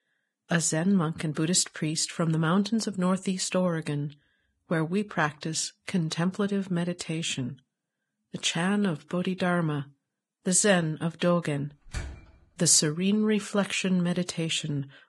a Zen monk and Buddhist priest from the mountains of Northeast Oregon, where we practice Contemplative Meditation, the Chan of Bodhidharma, the Zen of Dogen, the Serene Reflection Meditation